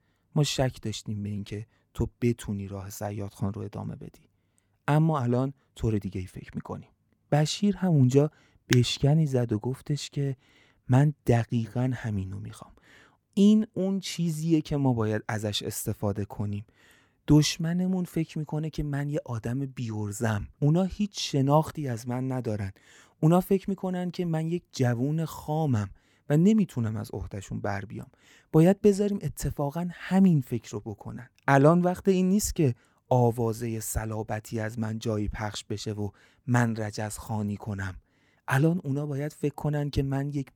ما شک داشتیم به اینکه تو بتونی راه سیاد خان رو ادامه بدی اما الان طور دیگه ای فکر میکنیم بشیر هم اونجا بشکنی زد و گفتش که من دقیقا همینو میخوام این اون چیزیه که ما باید ازش استفاده کنیم دشمنمون فکر میکنه که من یه آدم بیورزم اونا هیچ شناختی از من ندارن اونا فکر میکنن که من یک جوون خامم و نمیتونم از عهدهشون بر بیام باید بذاریم اتفاقا همین فکر رو بکنن الان وقت این نیست که آوازه سلابتی از من جایی پخش بشه و من از خانی کنم الان اونا باید فکر کنن که من